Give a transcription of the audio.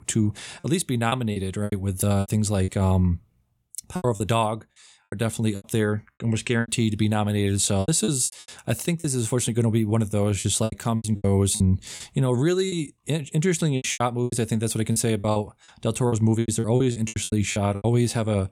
to, to at least be nominated, right? With uh, things like um, Power of the Dog. Are definitely up there, almost guaranteed to be nominated. So this is, I think this is unfortunately going to be one of those just like comes and goes. And you know, really interestingly shot movies. I think that's what I can say about Del Toro's movies. They're always interestingly shot. Always have a